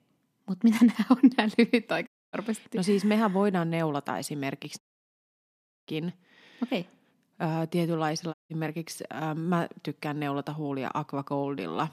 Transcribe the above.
mutta mitä nämä on nämä lyhytaikaiset, No siis mehän voidaan neulata esimerkiksi huuliakin. Okei. Okay. esimerkiksi mä tykkään neulata huulia Aquacoldilla,